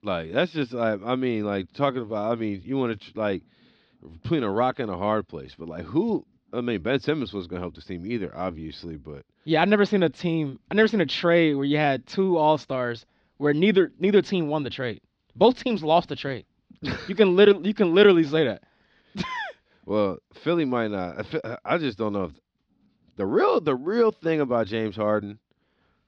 Like that's just like I mean, like talking about. I mean, you want to tr- like putting a rock in a hard place. But like, who? I mean, Ben Simmons was going to help the team either, obviously. But yeah, I've never seen a team. I have never seen a trade where you had two all stars where neither neither team won the trade. Both teams lost the trade. you can literally you can literally say that. well, Philly might not. I just don't know if. The real the real thing about James Harden